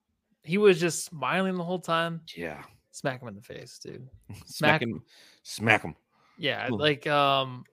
he was just smiling the whole time yeah smack him in the face dude smack, smack him. him smack him yeah Ooh. like um